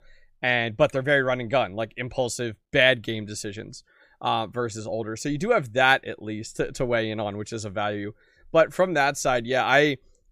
and but they're very running gun like impulsive bad game decisions uh, versus older. So you do have that at least to, to weigh in on, which is a value. but from that side, yeah I